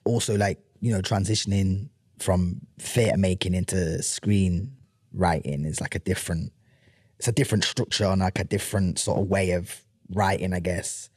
Also, like, you know, transitioning from theater making into screen writing is like a different, it's a different structure and like a different sort of way of writing, I guess.